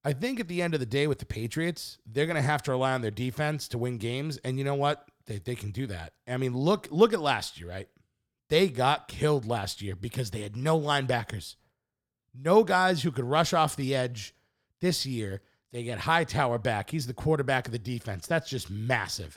I think at the end of the day, with the Patriots, they're going to have to rely on their defense to win games. And you know what? They, they can do that. I mean, look look at last year, right? They got killed last year because they had no linebackers. No guys who could rush off the edge. This year, they get Hightower back. He's the quarterback of the defense. That's just massive.